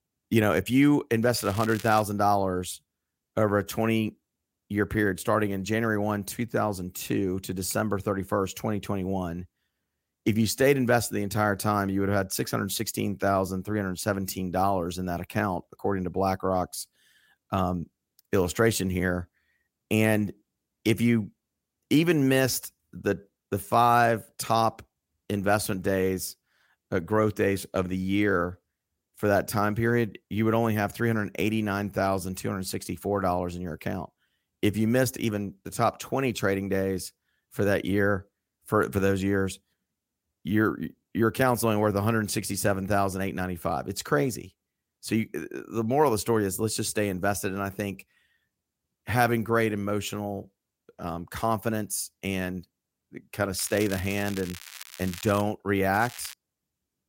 you know if you invested a hundred thousand dollars over a twenty Year period starting in January one two thousand two to December thirty first twenty twenty one. If you stayed invested the entire time, you would have had six hundred sixteen thousand three hundred seventeen dollars in that account, according to BlackRock's um, illustration here. And if you even missed the the five top investment days, uh, growth days of the year for that time period, you would only have three hundred eighty nine thousand two hundred sixty four dollars in your account. If you missed even the top 20 trading days for that year, for for those years, your account's only worth $167,895. It's crazy. So, you, the moral of the story is let's just stay invested. And I think having great emotional um, confidence and kind of stay the hand and, and don't react